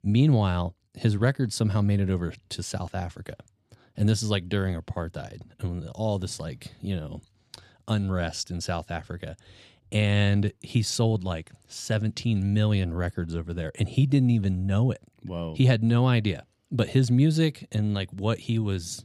Meanwhile, his records somehow made it over to South Africa, and this is like during apartheid and all this like you know unrest in South Africa, and he sold like seventeen million records over there, and he didn't even know it. Whoa! He had no idea. But his music and like what he was,